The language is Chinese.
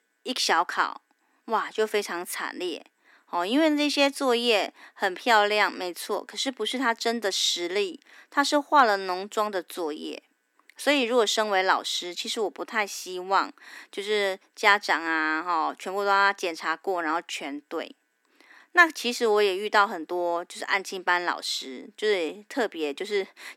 ，一小考，哇，就非常惨烈哦，因为那些作业很漂亮，没错，可是不是他真的实力，他是化了浓妆的作业。所以，如果身为老师，其实我不太希望，就是家长啊，哈、哦，全部都检查过，然后全对。那其实我也遇到很多，就是安青班老师，就是特别，就是